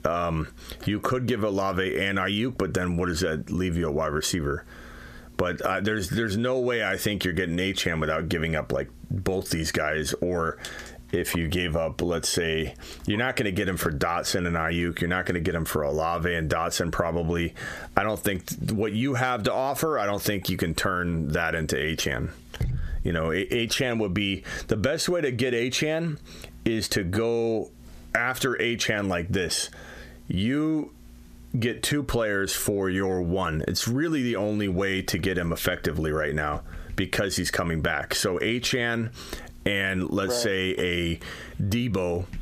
Um, you could give a Lave and Ayuk, but then what does that leave you a wide receiver? but uh, there's there's no way I think you're getting Achan without giving up like both these guys or if you gave up let's say you're not going to get him for Dotson and Ayuk, you're not going to get him for Olave and Dotson probably. I don't think th- what you have to offer, I don't think you can turn that into Achan. You know, Achan would be the best way to get Achan is to go after Achan like this. You Get two players for your one. It's really the only way to get him effectively right now because he's coming back. So Achan and let's right. say a Debo,